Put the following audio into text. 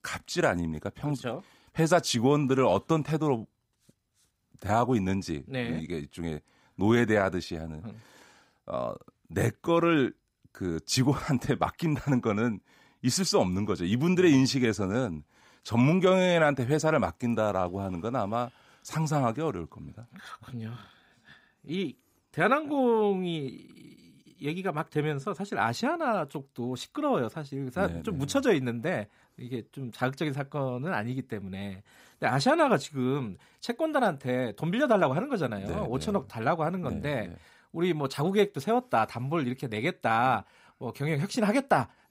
갑질 아닙니까? 평정. 그렇죠. 회사 직원들을 어떤 태도로 대하고 있는지 네. 이게 일종의 노예대하듯이 하는 어, 내 거를 그 직원한테 맡긴다는 것은 있을 수 없는 거죠. 이분들의 인식에서는 전문경영인한테 회사를 맡긴다라고 하는 건 아마 상상하기 어려울 겁니다. 그렇군요. 이 대한항공이 얘기가 막 되면서 사실 아시아나 쪽도 시끄러워요. 사실 네네. 좀 묻혀져 있는데 이게 좀 자극적인 사건은 아니기 때문에 근데 아시아나가 지금 채권단한테 돈 빌려달라고 하는 거잖아요. 네네. 5천억 달라고 하는 건데 네네. 우리 뭐 자구 계획도 세웠다. 담보를 이렇게 내겠다. 뭐 경영 혁신하겠다